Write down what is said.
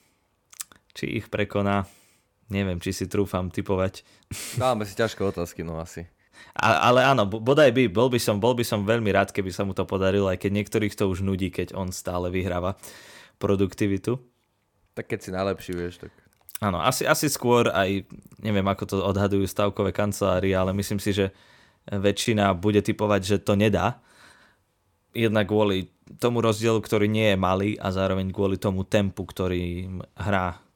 či ich prekoná, neviem, či si trúfam typovať. Máme si ťažké otázky, no asi. A, ale áno, bodaj by, bol by som, bol by som veľmi rád, keby sa mu to podarilo, aj keď niektorých to už nudí, keď on stále vyhráva produktivitu. Tak keď si najlepší, vieš, tak... Áno, asi, asi skôr aj, neviem, ako to odhadujú stavkové kancelárie, ale myslím si, že väčšina bude typovať, že to nedá. Jednak kvôli tomu rozdielu, ktorý nie je malý a zároveň kvôli tomu tempu, ktorý hrá